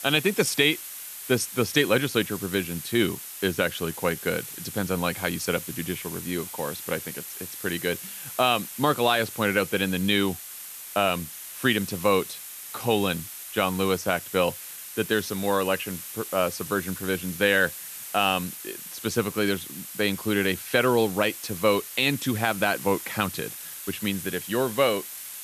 and I think the state, the, the state legislature provision too. Is actually quite good. It depends on like how you set up the judicial review, of course, but I think it's it's pretty good. Um, Mark Elias pointed out that in the new um, Freedom to Vote: colon John Lewis Act bill, that there's some more election uh, subversion provisions there. Um, specifically, there's they included a federal right to vote and to have that vote counted, which means that if your vote